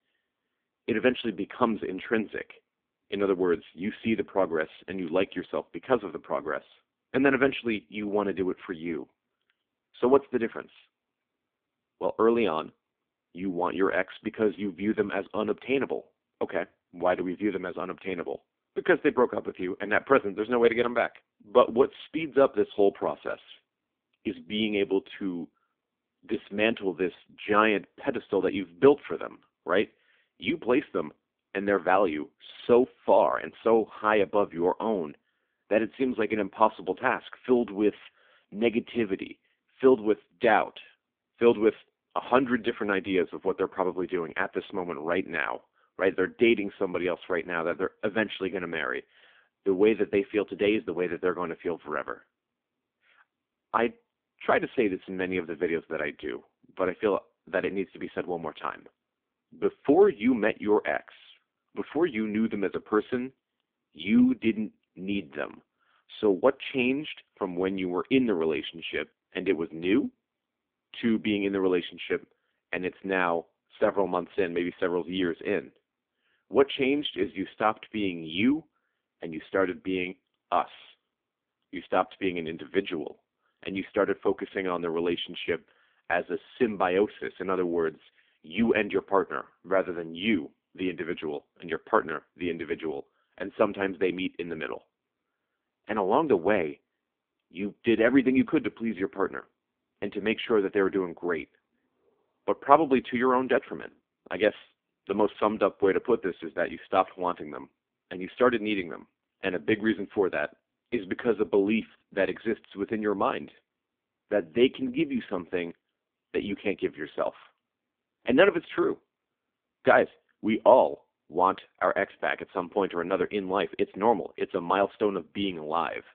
it eventually becomes intrinsic. In other words, you see the progress and you like yourself because of the progress, and then eventually you want to do it for you. So what's the difference? Well, early on, you want your ex because you view them as unobtainable. Okay, why do we view them as unobtainable? Because they broke up with you, and at present, there's no way to get them back. But what speeds up this whole process is being able to dismantle this giant pedestal that you've built for them, right? You place them and their value so far and so high above your own that it seems like an impossible task, filled with negativity, filled with doubt, filled with a hundred different ideas of what they're probably doing at this moment, right now right they're dating somebody else right now that they're eventually going to marry the way that they feel today is the way that they're going to feel forever i try to say this in many of the videos that i do but i feel that it needs to be said one more time before you met your ex before you knew them as a person you didn't need them so what changed from when you were in the relationship and it was new to being in the relationship and it's now several months in maybe several years in what changed is you stopped being you and you started being us. You stopped being an individual and you started focusing on the relationship as a symbiosis. In other words, you and your partner, rather than you, the individual, and your partner, the individual. And sometimes they meet in the middle. And along the way, you did everything you could to please your partner and to make sure that they were doing great, but probably to your own detriment. I guess the most summed up way to put this is that you stopped wanting them and you started needing them and a big reason for that is because a belief that exists within your mind that they can give you something that you can't give yourself and none of it's true guys we all want our ex back at some point or another in life it's normal it's a milestone of being alive